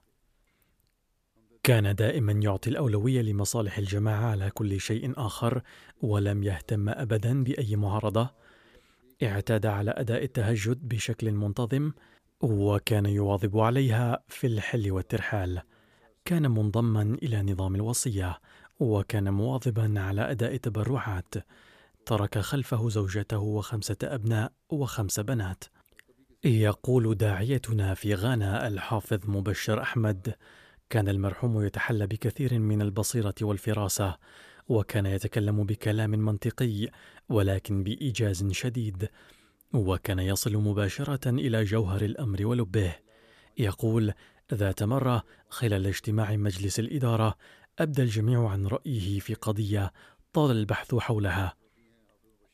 كان دائما يعطي الاولويه لمصالح الجماعه على كل شيء اخر ولم يهتم ابدا باي معارضه. اعتاد على اداء التهجد بشكل منتظم وكان يواظب عليها في الحل والترحال. كان منضما الى نظام الوصيه وكان مواظبا على اداء التبرعات. ترك خلفه زوجته وخمسه ابناء وخمس بنات. يقول داعيتنا في غانا الحافظ مبشر احمد كان المرحوم يتحلى بكثير من البصيره والفراسه وكان يتكلم بكلام منطقي ولكن بايجاز شديد وكان يصل مباشره الى جوهر الامر ولبه يقول ذات مره خلال اجتماع مجلس الاداره ابدى الجميع عن رايه في قضيه طال البحث حولها